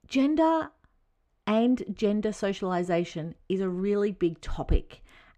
Gender and gender socialization is a really big topic,